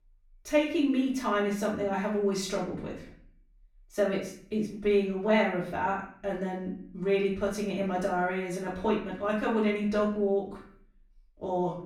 taking me time is something i have always struggled with so it's it's being aware of that and then really putting it in my diary as an appointment like i would any dog walk or